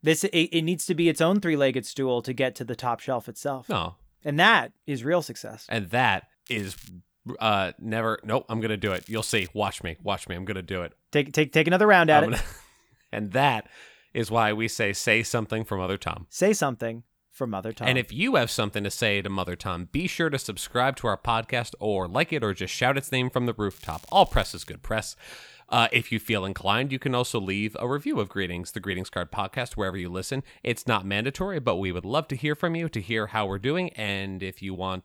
This it, it needs to be its own three-legged stool to get to the top shelf itself. No. And that is real success. And that is uh never nope, I'm gonna do it. You'll see. Watch me, watch me, I'm gonna do it. Take take take another round at um, it. And that is why we say say something for mother Tom. Say something for mother tom. And if you have something to say to Mother Tom, be sure to subscribe to our podcast or like it or just shout its name from the rooftop. All press is good. Press. Uh, if you feel inclined, you can also leave a review of Greetings, the Greetings Card Podcast, wherever you listen. It's not mandatory, but we would love to hear from you to hear how we're doing and if you want